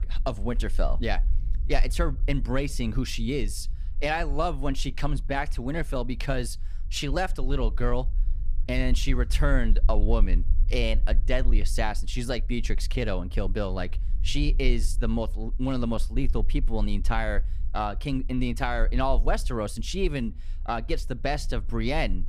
of Winterfell." Yeah, yeah, it's her embracing who she is, and I love when she comes back to Winterfell because she left a little girl, and she returned a woman and a deadly assassin. She's like Beatrix Kiddo and Kill Bill, like. She is the most, one of the most lethal people in the entire uh, king in the entire in all of Westeros, and she even uh, gets the best of Brienne,